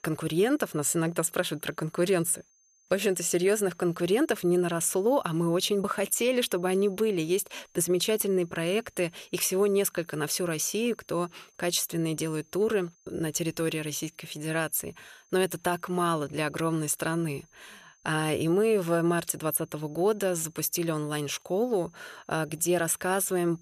конкурентов, нас иногда спрашивают про конкуренции, в общем-то серьезных конкурентов не наросло, а мы очень бы хотели, чтобы они были. Есть замечательные проекты, их всего несколько на всю Россию, кто качественно делает туры на территории Российской Федерации, но это так мало для огромной страны. И мы в марте 2020 года запустили онлайн-школу, где рассказываем